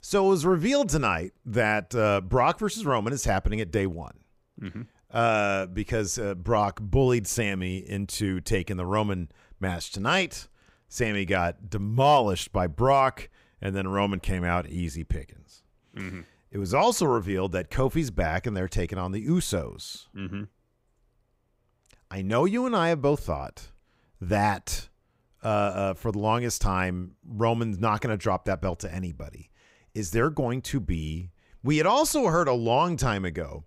So it was revealed tonight that uh, Brock versus Roman is happening at day one mm-hmm. uh, because uh, Brock bullied Sammy into taking the Roman match tonight. Sammy got demolished by Brock, and then Roman came out easy pickings. Mm hmm. It was also revealed that Kofi's back, and they're taking on the Usos. Mm-hmm. I know you and I have both thought that uh, uh, for the longest time, Roman's not going to drop that belt to anybody. Is there going to be? We had also heard a long time ago